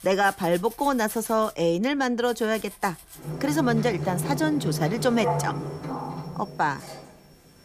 내가 발 벗고 나서서 애인을 만들어 줘야겠다 그래서 먼저 일단 사전 조사를 좀 했죠 오빠